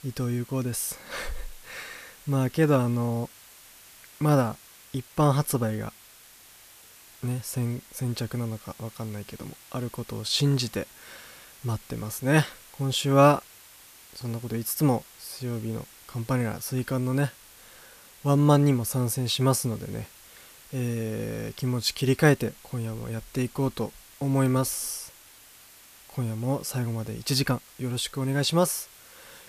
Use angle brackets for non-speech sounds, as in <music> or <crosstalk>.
伊藤友子です <laughs> まあけどあのまだ一般発売がね先,先着なのかわかんないけどもあることを信じて待ってますね今週はそんなこと言いつつも水曜日のカンパネラ水管のねワンマンにも参戦しますのでねえー、気持ち切り替えて今夜もやっていこうと思います。今夜も最後まで1時間よろしくお願いします